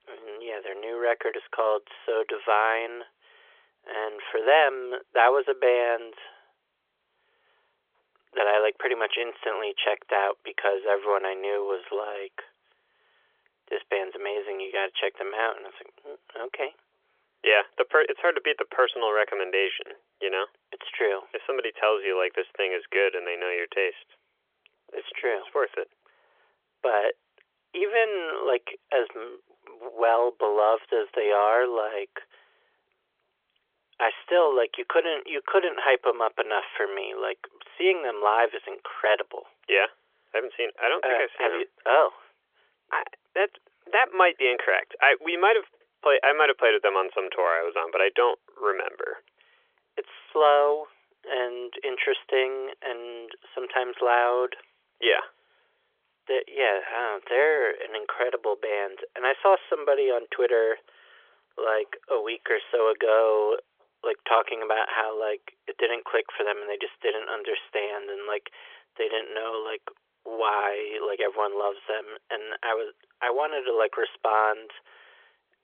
yeah, their new record is called "So Divine," and for them, that was a band that I like pretty much instantly checked out because everyone I knew was like, "This band's amazing. You got to check them out." And I was like, mm, "Okay." Yeah, the per- it's hard to beat the personal recommendation, you know. It's true. If somebody tells you like this thing is good and they know your taste. It's true. It's worth it. But even like as m- well beloved as they are, like I still like you couldn't you couldn't hype them up enough for me. Like seeing them live is incredible. Yeah. I haven't seen I don't think uh, I've seen have them. You? Oh. I, that that might be incorrect. I we might have played I might have played with them on some tour I was on, but I don't remember. It's slow and interesting and sometimes loud. Yeah. Yeah. They're an incredible band. And I saw somebody on Twitter like a week or so ago, like talking about how like it didn't click for them and they just didn't understand and like they didn't know like why like everyone loves them. And I was, I wanted to like respond